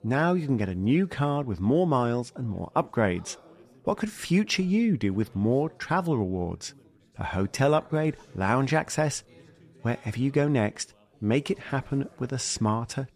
Now you can get a new card with more miles and more upgrades. What could future you do with more travel rewards? A hotel upgrade, lounge access, Wherever you go next, make it happen with a smarter